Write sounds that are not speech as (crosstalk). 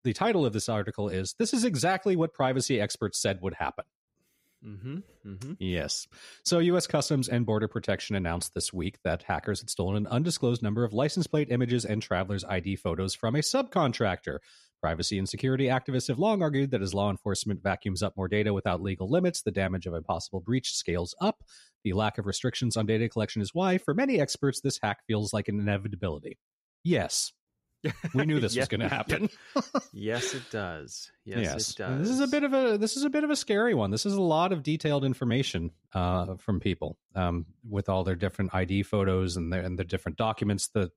The title of this article is This is exactly what privacy experts said would happen. Mm-hmm. mm-hmm yes so us customs and border protection announced this week that hackers had stolen an undisclosed number of license plate images and travelers id photos from a subcontractor privacy and security activists have long argued that as law enforcement vacuums up more data without legal limits the damage of a possible breach scales up the lack of restrictions on data collection is why for many experts this hack feels like an inevitability yes we knew this (laughs) yes, was going to happen. (laughs) yes it does. Yes, yes. it does. And this is a bit of a this is a bit of a scary one. This is a lot of detailed information uh, from people. Um with all their different ID photos and their and their different documents that